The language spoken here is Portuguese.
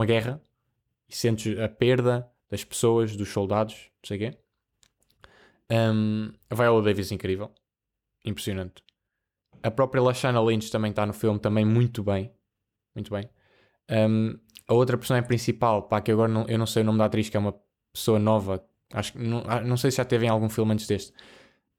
guerra e sentes a perda das pessoas dos soldados, não sei o quê. Um, a Viola Davis é incrível Impressionante. A própria Lashana Lynch também está no filme também muito bem, muito bem. Um, a outra personagem é principal para que agora não, eu não sei o nome da atriz que é uma pessoa nova. Acho que não, não sei se já teve em algum filme antes deste.